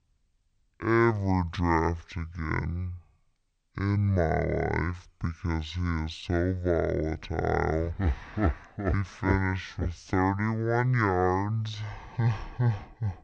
ever draft again in my life because he is so volatile. he finished with 31 yards.